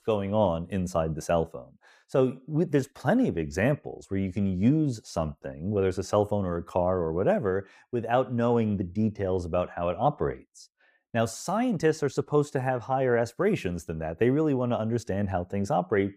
going on inside the cell phone so we, there's plenty of examples where you can use something whether it's a cell phone or a car or whatever without knowing the details about how it operates now, scientists are supposed to have higher aspirations than that. They really want to understand how things operate.